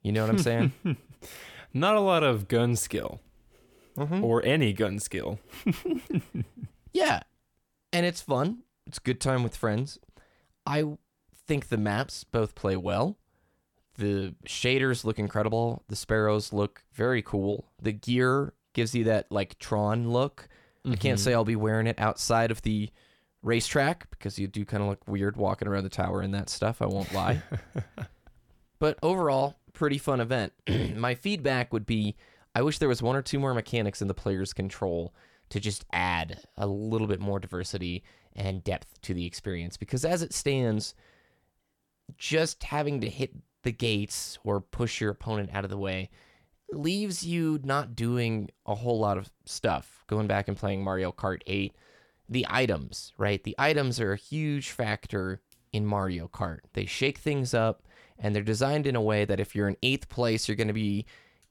you know what i'm saying not a lot of gun skill uh-huh. or any gun skill Yeah, and it's fun. It's a good time with friends. I think the maps both play well. The shaders look incredible. The sparrows look very cool. The gear gives you that like Tron look. Mm-hmm. I can't say I'll be wearing it outside of the racetrack because you do kind of look weird walking around the tower and that stuff. I won't lie. but overall, pretty fun event. My feedback would be, I wish there was one or two more mechanics in the player's control. To just add a little bit more diversity and depth to the experience. Because as it stands, just having to hit the gates or push your opponent out of the way leaves you not doing a whole lot of stuff. Going back and playing Mario Kart 8, the items, right? The items are a huge factor in Mario Kart. They shake things up and they're designed in a way that if you're in eighth place, you're going to be.